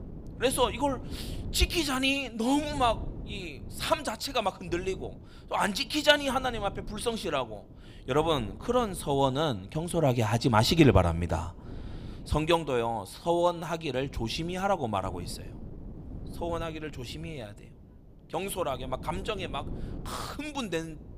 그래서 이걸 지키자니 너무 막. 이삶 자체가 막 흔들리고 또안 지키자니 하나님 앞에 불성실하고 여러분 그런 서원은 경솔하게 하지 마시기를 바랍니다. 성경도요 서원하기를 조심히 하라고 말하고 있어요. 서원하기를 조심히 해야 돼요. 경솔하게 막 감정에 막 흥분된